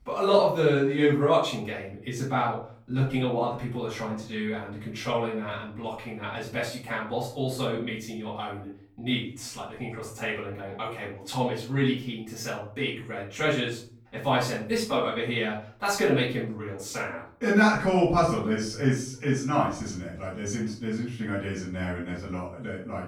But a lot of the the overarching game is about looking at what other people are trying to do and controlling that and blocking that as best you can whilst also meeting your own needs. Like looking across the table and going, okay, well Tom is really keen to sell big red treasures. If I send this boat over here, that's going to make him real sad. And that core cool puzzle is is is nice, isn't it? Like, there's in, there's interesting ideas in there, and there's a lot that,